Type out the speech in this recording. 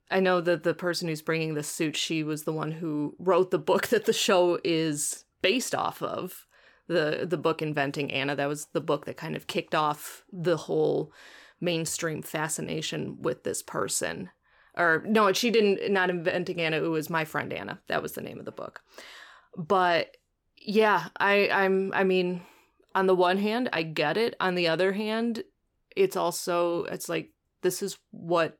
I know that the person who's bringing the suit, she was the one who wrote the book that the show is based off of the, the book, Inventing Anna. That was the book that kind of kicked off the whole mainstream fascination with this person. Or no, she didn't not inventing Anna, who was my friend Anna. That was the name of the book. But yeah, I I'm I mean, on the one hand, I get it. On the other hand, it's also it's like, this is what